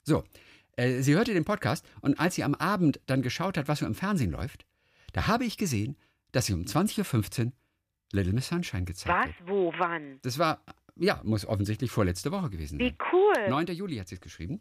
So. Sie hörte den Podcast und als sie am Abend dann geschaut hat, was so im Fernsehen läuft, da habe ich gesehen, dass sie um 20.15 Uhr Little Miss Sunshine gezeigt hat. Was? Wo? Wann? Das war, ja, muss offensichtlich vorletzte Woche gewesen sein. Wie cool! 9. Juli hat sie es geschrieben.